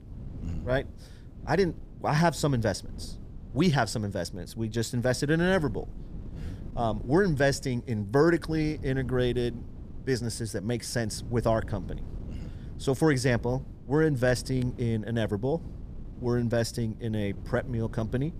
Right? I didn't, well, I have some investments. We have some investments. We just invested in an mm-hmm. um, We're investing in vertically integrated businesses that make sense with our company. Mm-hmm. So, for example, we're investing in an we're investing in a prep meal company.